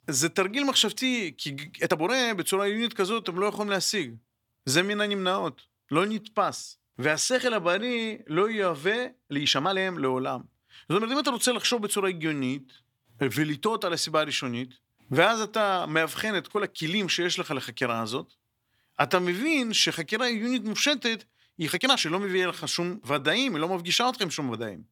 זה תרגיל מחשבתי, כי את הבורא בצורה עיונית כזאת הם לא יכולים להשיג. זה מן הנמנעות, לא נתפס. והשכל הבריא לא יהווה להישמע להם לעולם. זאת אומרת, אם אתה רוצה לחשוב בצורה עיונית ולטעות על הסיבה הראשונית, ואז אתה מאבחן את כל הכלים שיש לך לחקירה הזאת, אתה מבין שחקירה עיונית מופשטת היא חקירה שלא מביאה לך שום ודאים, היא לא מפגישה אותך עם שום ודאים.